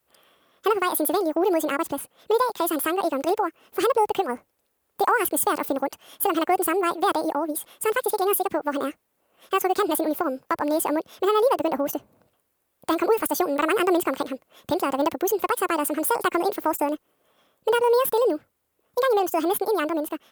Han er på vej af sin sædvanlige rute mod sin arbejdsplads, men i dag kredser han sanker ikke om drillbord, for han er blevet bekymret. Det er overraskende svært at finde rundt, selvom han har gået den samme vej hver dag i overvis, så er han faktisk ikke længere sikker på, hvor han er. Han har trukket kanten af sin uniform op om næse og mund, men han er alligevel begyndt at hoste. Da han kom ud fra stationen, var der mange andre mennesker omkring ham. Pendlere, der venter på bussen, fabriksarbejdere som ham selv, der er kommet ind fra forstederne. Men der er blevet mere stille nu. En gang imellem støder han næsten ind i andre mennesker,